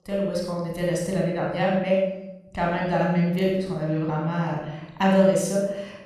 où est-ce qu'on était resté l'année dernière, mais quand même dans la même ville, puisqu'on avait vraiment adoré ça.